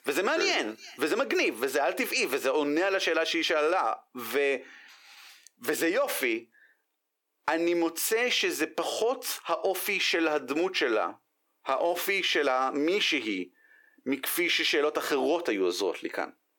וזה מעניין, וזה מגניב, וזה אל טבעי, וזה עונה על השאלה שהיא שאלה, ו... וזה יופי. אני מוצא שזה פחות האופי של הדמות שלה, האופי של מי שהיא, מכפי ששאלות אחרות היו עוזרות לי כאן.